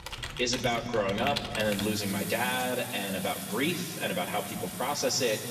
is about growing up and then losing my dad and about grief and about how people process it